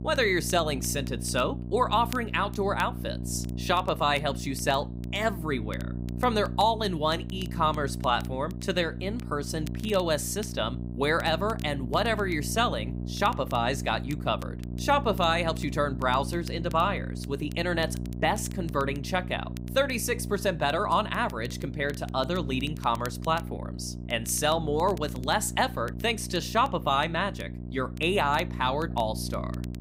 Whether you're selling scented soap or offering outdoor outfits, Shopify helps you sell everywhere. From their all in one e commerce platform to their in person POS system, wherever and whatever you're selling, Shopify's got you covered. Shopify helps you turn browsers into buyers with the internet's best converting checkout, 36% better on average compared to other leading commerce platforms. And sell more with less effort thanks to Shopify Magic, your AI powered all star.